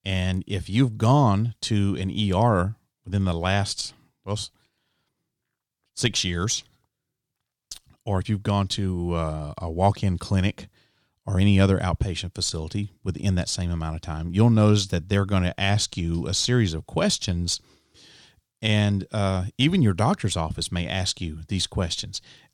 and if you've gone to an ER within the last well, six years, or if you've gone to uh, a walk-in clinic or any other outpatient facility within that same amount of time, you'll notice that they're going to ask you a series of questions. And uh, even your doctor's office may ask you these questions.